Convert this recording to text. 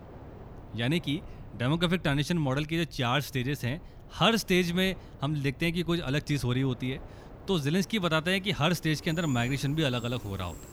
यानी कि demographic transition model के जो चार स्टेजेस हैं हर स्टेज में हम देखते हैं कि कुछ अलग चीज़ हो रही होती है तो जेलेंसकी बताते हैं कि हर स्टेज के अंदर माइग्रेशन भी अलग अलग हो रहा होता